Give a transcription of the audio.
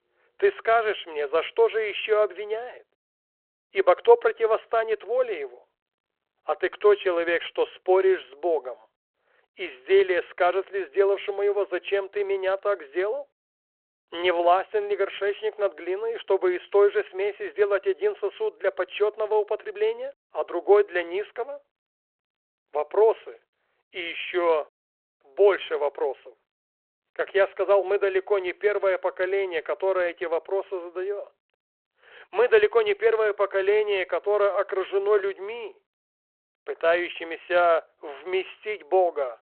Ты скажешь мне, за что же еще обвиняет? Ибо кто противостанет воле Его? А ты кто человек, что споришь с Богом? Изделие скажет ли сделавшему его, зачем ты меня так сделал? Не властен ли горшечник над глиной, чтобы из той же смеси сделать один сосуд для почетного употребления, а другой для низкого? Вопросы. И еще больше вопросов. Как я сказал, мы далеко не первое поколение, которое эти вопросы задает. Мы далеко не первое поколение, которое окружено людьми, пытающимися вместить Бога